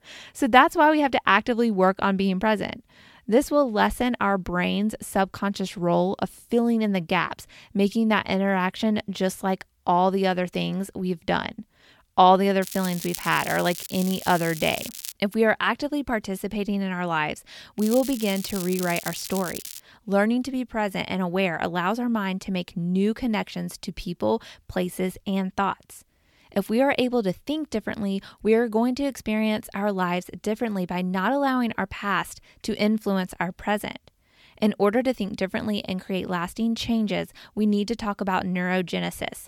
so that's why we have to actively work on being present. This will lessen our brain's subconscious role of filling in the gaps, making that interaction just like all the other things we've done. All the other feelings we've had are like any other day. If we are actively participating in our lives, we will begin to rewrite our story. Learning to be present and aware allows our mind to make new connections to people, places, and thoughts. If we are able to think differently, we are going to experience our lives differently by not allowing our past to influence our present. In order to think differently and create lasting changes, we need to talk about neurogenesis.